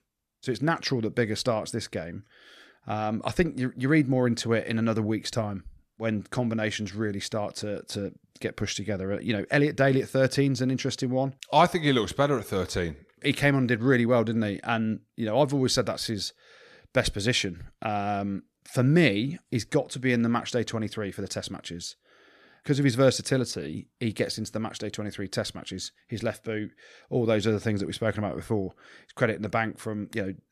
so it's natural that bigger starts this game um, i think you, you read more into it in another week's time when combinations really start to, to get pushed together you know elliot daly at 13 is an interesting one i think he looks better at 13 he came on and did really well didn't he and you know i've always said that's his best position um, for me he's got to be in the match day 23 for the test matches because of his versatility, he gets into the match day 23 test matches. His left boot, all those other things that we've spoken about before, his credit in the bank from, you know,